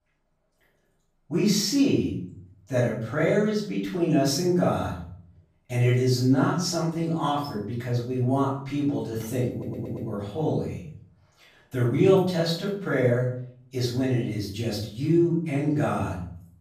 We see that a prayer is between us and God. And it is not something offered because we want people to think we're holy. The real test of prayer is when it is just you and God